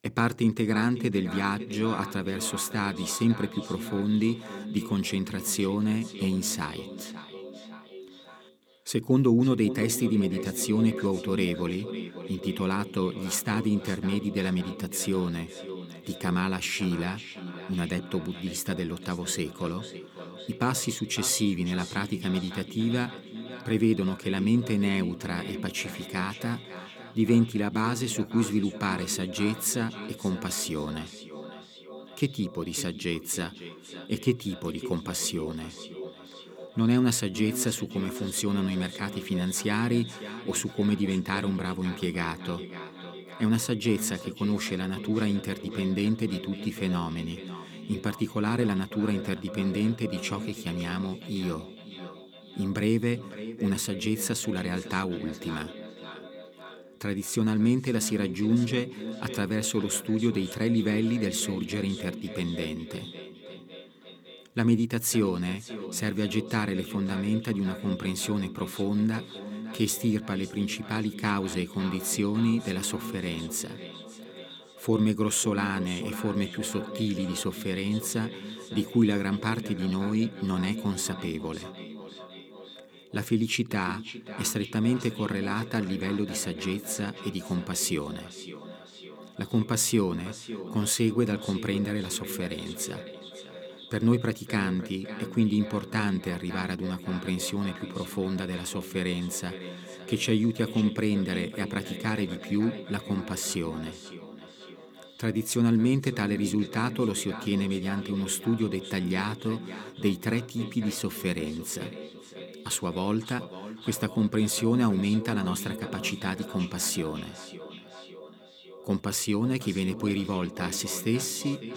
è parte integrante del viaggio attraverso stadi sempre più profondi di concentrazione e insight. Secondo uno dei testi di meditazione più autorevoli, intitolato Gli Stadi intermedi della meditazione di Kamala Shila, un adepto buddista dell'VI secolo, i passi successivi nella pratica meditativa prevedono che la mente neutra e pacificata diventi la base su cui sviluppare saggezza e compassione. Che tipo di saggezza e che tipo di compassione? Non è una saggezza su come funzionano i mercati finanziari o su come diventare un bravo impiegato. È una saggezza che conosce la natura interdipendente di tutti i fenomeni, in particolare la natura interdipendente di ciò che chiamiamo io. In breve una saggezza sulla realtà ultima. Tradizionalmente la si raggiunge attraverso lo studio dei tre livelli del sorgere interdipendente. La meditazione serve a gettare le fondamenta di una comprensione profonda che estirpa le principali cause e condizioni della sofferenza, forme grossolane e forme più sottili di sofferenza di cui la gran parte di noi non è consapevole. La felicità è strettamente correlata al livello di saggezza e di compassione. La compassione consegue dal comprendere la sofferenza. Per noi praticanti è quindi importante arrivare ad una comprensione più profonda della sofferenza che ci aiuti a comprendere e a praticare di più la compassione. Tradizionalmente tale risultato lo si ottiene mediante uno studio dettagliato dei tre tipi di sofferenza. A sua volta, questa comprensione aumenta la nostra capacità di compassione. Compassione che viene poi rivolta a se stessi